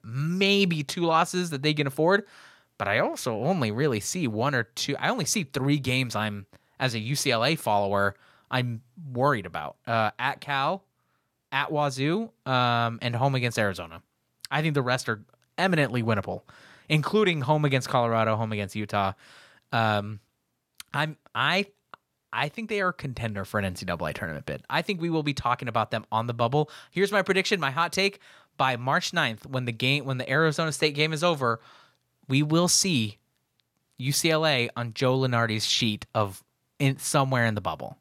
maybe two losses that they can afford. But I also only really see one or two. I only see three games. I'm as a UCLA follower. I'm worried about uh, at Cal, at Wazoo, um, and home against Arizona. I think the rest are eminently winnable, including home against Colorado, home against Utah. Um, I'm I i think they are a contender for an ncaa tournament bid i think we will be talking about them on the bubble here's my prediction my hot take by march 9th when the game when the arizona state game is over we will see ucla on joe lenardi's sheet of in, somewhere in the bubble